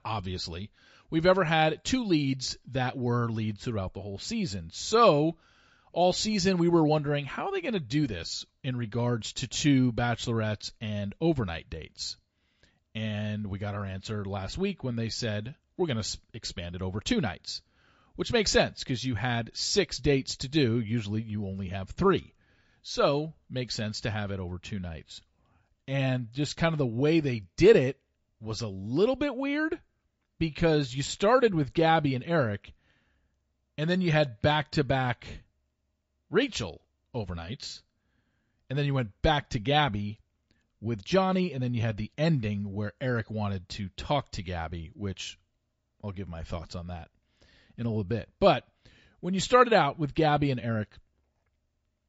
obviously, we've ever had two leads that were leads throughout the whole season. So all season, we were wondering how are they going to do this in regards to two bachelorettes and overnight dates? And we got our answer last week when they said we're going to expand it over two nights which makes sense because you had 6 dates to do, usually you only have 3. So, makes sense to have it over two nights. And just kind of the way they did it was a little bit weird because you started with Gabby and Eric and then you had back to back Rachel overnights and then you went back to Gabby with Johnny and then you had the ending where Eric wanted to talk to Gabby, which I'll give my thoughts on that. In a little bit, but when you started out with Gabby and Eric,